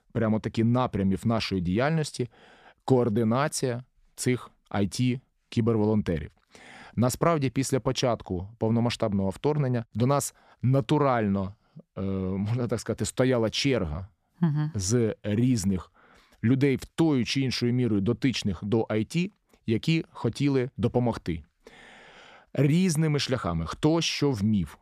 прямо такі напрямів нашої діяльності координація цих it кіберволонтерів Насправді, після початку повномасштабного вторгнення до нас натурально можна так сказати, стояла черга uh-huh. з різних людей, в той чи іншою мірою дотичних до IT, які хотіли допомогти. Різними шляхами хто що вмів,